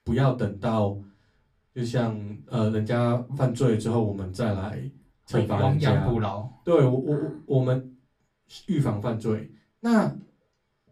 不要等到就像呃人家犯罪了之后，我们再来惩罚人家，亡羊补牢。对我，我我我们。呃预防犯罪，那